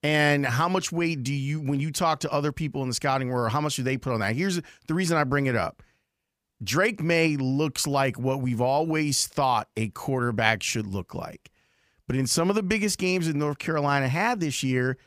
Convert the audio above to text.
and how much weight do you when you talk to other people in the scouting world, how much do they put on that? Here's the reason I bring it up. Drake May looks like what we've always thought a quarterback should look like. But in some of the biggest games that North Carolina had this year,